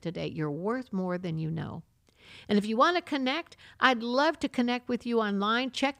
today. You're worth more than you know. And if you want to connect, I'd love to connect with you online. Check